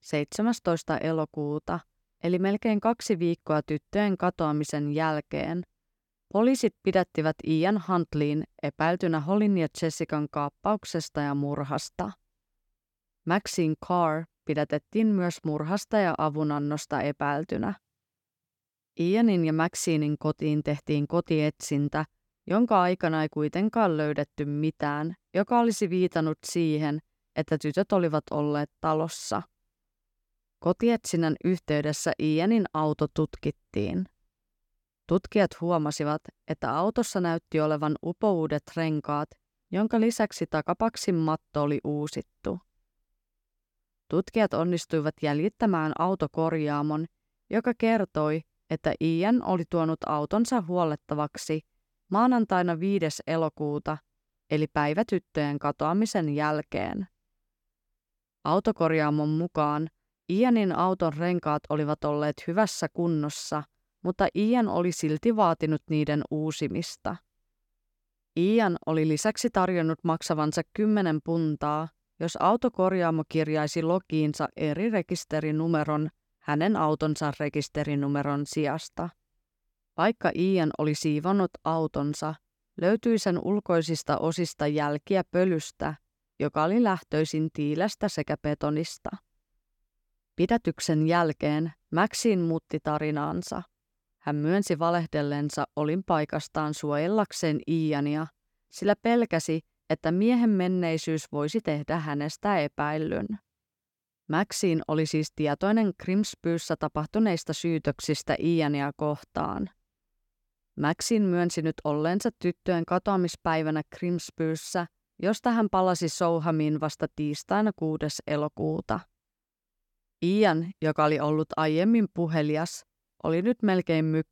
17. elokuuta, eli melkein kaksi viikkoa tyttöjen katoamisen jälkeen, poliisit pidättivät Ian Huntleyin epäiltynä Holin ja Jessican kaappauksesta ja murhasta. Maxine Carr pidätettiin myös murhasta ja avunannosta epäiltynä. Ianin ja mäksiinin kotiin tehtiin kotietsintä, jonka aikana ei kuitenkaan löydetty mitään, joka olisi viitannut siihen, että tytöt olivat olleet talossa. Kotietsinnän yhteydessä Ianin auto tutkittiin. Tutkijat huomasivat, että autossa näytti olevan upouudet renkaat, jonka lisäksi takapaksin matto oli uusittu. Tutkijat onnistuivat jäljittämään autokorjaamon, joka kertoi, että Ian oli tuonut autonsa huollettavaksi maanantaina 5. elokuuta, eli päivä tyttöjen katoamisen jälkeen. Autokorjaamon mukaan Ianin auton renkaat olivat olleet hyvässä kunnossa, mutta Ian oli silti vaatinut niiden uusimista. Ian oli lisäksi tarjonnut maksavansa kymmenen puntaa, jos autokorjaamo kirjaisi logiinsa eri rekisterinumeron hänen autonsa rekisterinumeron sijasta. Vaikka Iian oli siivannut autonsa, löytyi sen ulkoisista osista jälkiä pölystä, joka oli lähtöisin tiilästä sekä betonista. Pidätyksen jälkeen Maxin muutti tarinaansa. Hän myönsi valehdellensa olin paikastaan suojellakseen Iiania, sillä pelkäsi, että miehen menneisyys voisi tehdä hänestä epäillyn. Maxin oli siis tietoinen krimspyyssä tapahtuneista syytöksistä Iania kohtaan. Maxin myönsi nyt Ollensa tyttöjen katoamispäivänä krimspyyssä, josta hän palasi Souhamiin vasta tiistaina 6. elokuuta. Ian, joka oli ollut aiemmin puhelias, oli nyt melkein